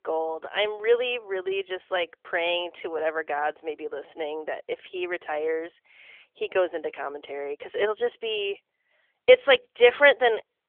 gold. I'm really, really just like praying to whatever gods may be listening that if he retires, he goes into commentary because it'll just be, it's like different than